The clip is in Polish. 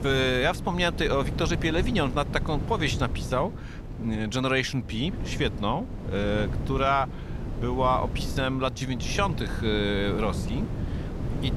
ja wspomniałem tutaj o Wiktorze Pielewini, on nawet taką powieść napisał, Generation P, świetną, yy, która była opisem lat 90. Rosji. I